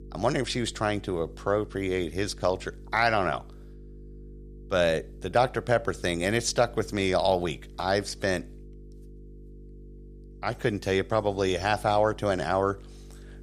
I'm wondering if she was trying to appropriate his culture. I don't know, but the Dr. Pepper thing, and it stuck with me all week. I've spent. I couldn't tell you probably a half hour to an hour